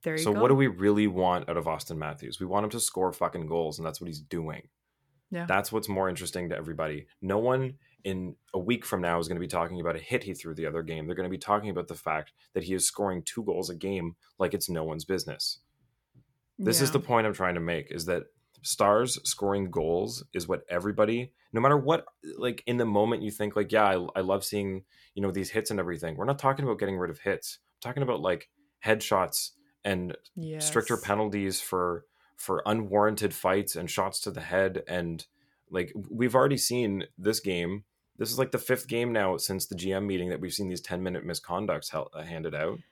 There you so go. what do we really want out of Austin Matthews? We want him to score fucking goals and that's what he's doing. Yeah. That's what's more interesting to everybody. No one in a week from now is going to be talking about a hit he threw the other game. They're going to be talking about the fact that he is scoring 2 goals a game like it's no one's business. This yeah. is the point I'm trying to make is that Stars scoring goals is what everybody, no matter what, like in the moment you think like, yeah, I, I love seeing you know these hits and everything. We're not talking about getting rid of hits. I'm talking about like headshots and yes. stricter penalties for for unwarranted fights and shots to the head. And like we've already seen this game. This is like the fifth game now since the GM meeting that we've seen these 10 minute misconducts he- handed out.